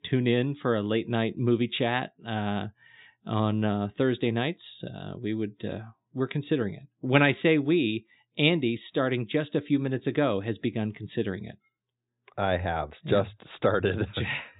tune in for a late night movie chat uh on uh thursday nights uh we would uh, we're considering it when i say we andy starting just a few minutes ago has begun considering it I have just yeah. started so,